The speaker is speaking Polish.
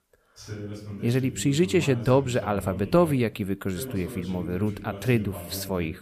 Jeżeli przyjrzycie się dobrze alfabetowi, jaki wykorzystuje filmowy ród atrydów w swoich